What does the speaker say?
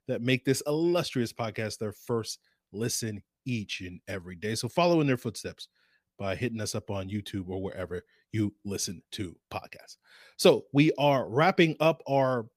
that make this illustrious podcast their first listen each and every day. So follow in their footsteps by hitting us up on YouTube or wherever you listen to podcasts. So we are wrapping up our